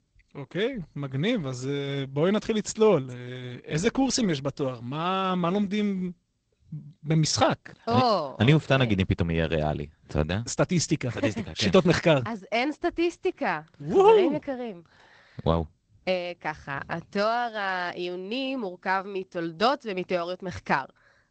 אוקיי, מגניב, אז בואי נתחיל לצלול. איזה קורסים יש בתואר? מה לומדים במשחק? אני אופתע נגיד אם פתאום יהיה ריאלי, אתה יודע? סטטיסטיקה. סטטיסטיקה, כן. שיטות מחקר. אז אין סטטיסטיקה. וואו. דברים יקרים. וואו. ככה, התואר העיוני מורכב מתולדות ומתיאוריות מחקר.